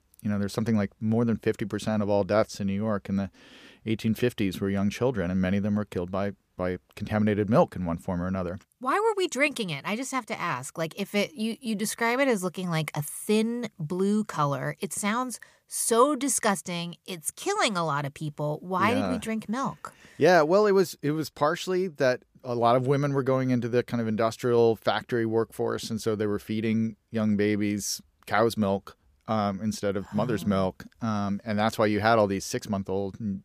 you know, there's something like more than 50% of all deaths in New York in the 1850s were young children, and many of them were killed by by contaminated milk in one form or another why were we drinking it i just have to ask like if it you, you describe it as looking like a thin blue color it sounds so disgusting it's killing a lot of people why yeah. did we drink milk yeah well it was it was partially that a lot of women were going into the kind of industrial factory workforce and so they were feeding young babies cow's milk um, instead of mother's oh. milk, um, and that's why you had all these six-month-old,